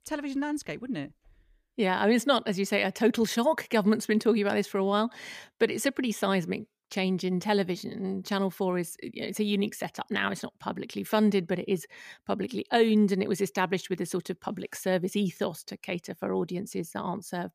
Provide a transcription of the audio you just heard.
television landscape, wouldn't it? Yeah, I mean, it's not, as you say, a total shock. Government's been talking about this for a while, but it's a pretty seismic change in television channel four is it's a unique setup now it's not publicly funded but it is publicly owned and it was established with a sort of public service ethos to cater for audiences that aren't